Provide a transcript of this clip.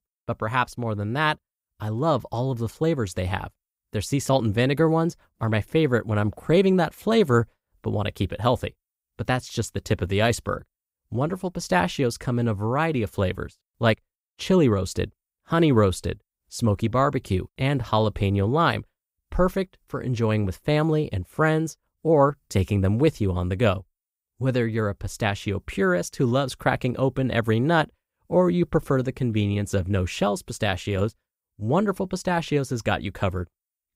But perhaps more than that, I love all of the flavors they have. Their sea salt and vinegar ones are my favorite when I'm craving that flavor, but want to keep it healthy. But that's just the tip of the iceberg. Wonderful pistachios come in a variety of flavors. Like chili roasted, honey roasted, smoky barbecue, and jalapeno lime, perfect for enjoying with family and friends or taking them with you on the go. Whether you're a pistachio purist who loves cracking open every nut or you prefer the convenience of no shells pistachios, Wonderful Pistachios has got you covered.